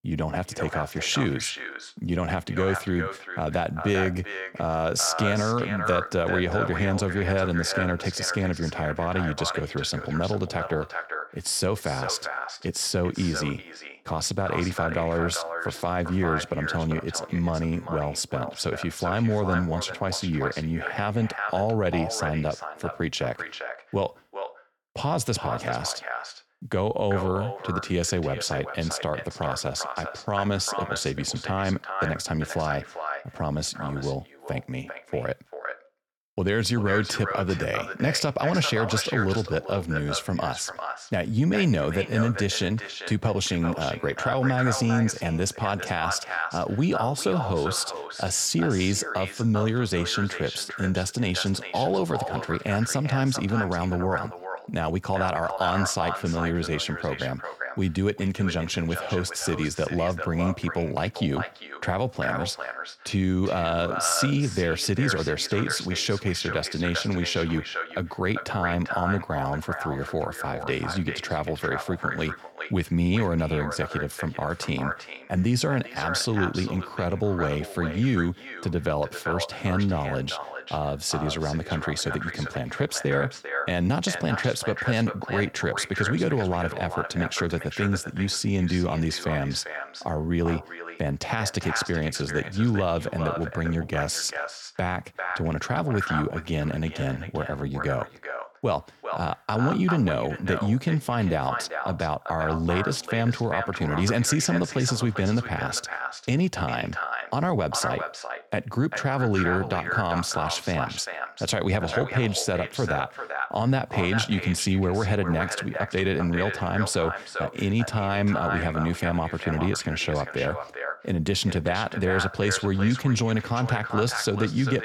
You don't have to take off your shoes. You don't have to go through uh, that big uh, scanner that uh, where you hold your hands over your head and the scanner takes a scan of your entire body. You just go through a simple metal detector. It's so fast. It's so easy. Costs about eighty five dollars for five years, but I'm telling you, it's money well spent. So if you fly more than once or twice a year and you haven't already signed up for pre check, well, pause this podcast. Go over to the TSA website and start the process. I promise it will save you some time the next time you fly. I promise you will thank me for it. Well, there's your road tip of the day. Next up, I want to share just a little bit of news from us. Now, you may know that in addition to publishing uh, great travel magazines and this podcast, uh, we also host a series of familiarization trips in destinations all over the country and sometimes even around the world. Now we call that our on-site familiarization program. We do it in conjunction with host cities that love bringing people like you, travel planners, to uh, see their cities or their states. We showcase their destination. We show you a great time on the ground for three or four or five days. You get to travel very frequently with me or another executive from our team. And these are an absolutely incredible way for you to develop firsthand knowledge of cities around the country so that you can plan trips there and not just plan trips, but plan great trips because we go to a lot of effort to make sure that the things that you see and do on these FAMs are really fantastic experiences that you love and that will bring your guests back to wanna to travel with you again and again, wherever you go. Well, uh, I want you to know that you can find out about our latest FAM tour opportunities and see some of the places we've been in the past anytime on our website at grouptravelleader.com slash FAMs. That's right, we have a whole page set up for that. On that page, you can see where we're headed next. We update it in real time. So, anytime we have a new FAM opportunity, it's going to show up there. In addition to that, there's a place where you can join a contact list so that you get